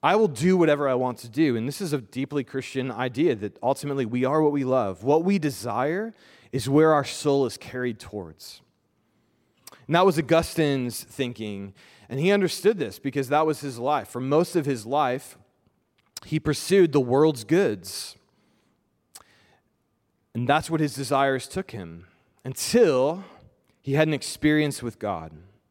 I will do whatever I want to do. And this is a deeply Christian idea that ultimately we are what we love. What we desire is where our soul is carried towards. And that was Augustine's thinking. And he understood this because that was his life. For most of his life, he pursued the world's goods. And that's what his desires took him until he had an experience with God.